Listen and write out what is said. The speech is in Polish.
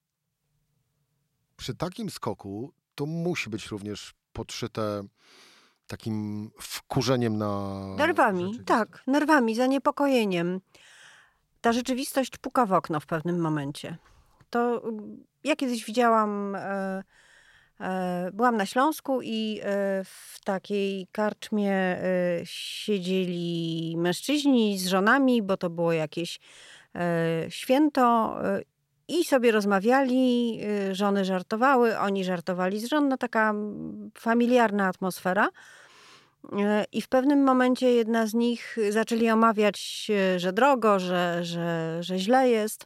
przy takim skoku to musi być również podszyte takim wkurzeniem na nerwami, rzeczy. tak, nerwami, zaniepokojeniem. Ta rzeczywistość puka w okno w pewnym momencie. To ja kiedyś widziałam, byłam na Śląsku i w takiej karczmie siedzieli mężczyźni z żonami, bo to było jakieś święto. I sobie rozmawiali żony żartowały. Oni żartowali z żon, no taka familiarna atmosfera. I w pewnym momencie jedna z nich zaczęli omawiać, że drogo, że, że, że źle jest.